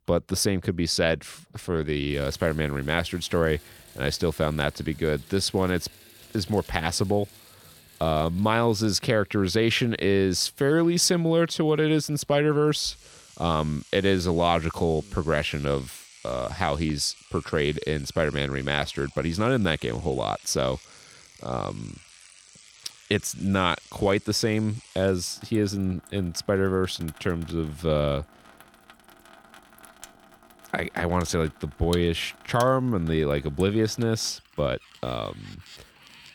but the same could be said f- for the uh, Spider-Man Remastered story, and I still found that to be good. This one it's is more passable. Uh, Miles's characterization is fairly similar to what it is in Spider-Verse. Um, it is a logical progression of uh, how he's portrayed in Spider-Man Remastered, but he's not in that game a whole lot, so. Um, it's not quite the same as he is in, in Spider Verse in terms of uh I, I want to say like the boyish charm and the like obliviousness, but um